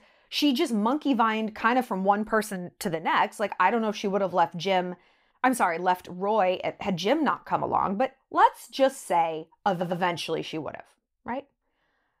she just monkey vined kind of from one person to the next like i don't know if she would have left jim I'm sorry, left Roy had Jim not come along, but let's just say eventually she would have, right?